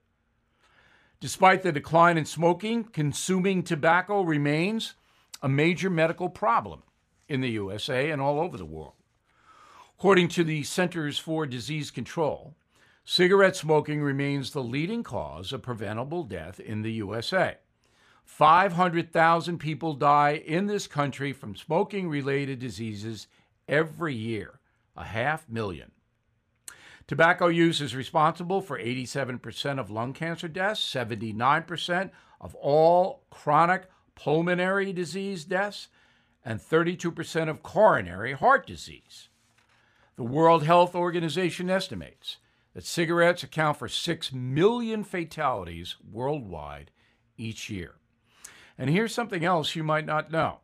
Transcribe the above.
Despite the decline in smoking, consuming tobacco remains a major medical problem in the USA and all over the world. According to the Centers for Disease Control, cigarette smoking remains the leading cause of preventable death in the USA. 500,000 people die in this country from smoking related diseases every year, a half million. Tobacco use is responsible for 87% of lung cancer deaths, 79% of all chronic pulmonary disease deaths, and 32% of coronary heart disease. The World Health Organization estimates that cigarettes account for 6 million fatalities worldwide each year. And here's something else you might not know.